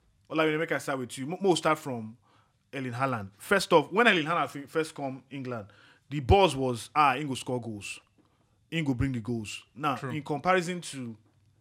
Olá, well, I me mean, make I start with you. we Mo- Most start from Erling Haaland. First off, when Erling Haaland first to England, the boss was Ah, ingo score goals, ingo bring the goals. Now True. in comparison to